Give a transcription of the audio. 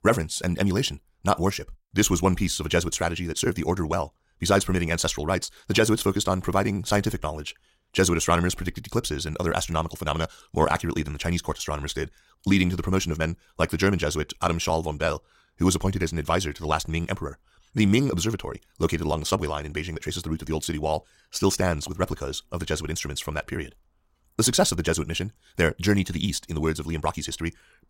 reverence, and emulation, not worship. This was one piece of a Jesuit strategy that served the order well. Besides permitting ancestral rites, the Jesuits focused on providing scientific knowledge. Jesuit astronomers predicted eclipses and other astronomical phenomena more accurately than the Chinese court astronomers did, leading to the promotion of men like the German Jesuit Adam Schall von Bell, who was appointed as an advisor to the last Ming emperor. The Ming Observatory, located along the subway line in Beijing that traces the route of the old city wall, still stands with replicas of the Jesuit instruments from that period. The success of the Jesuit mission, their journey to the East in the words of Liam Brockie's history,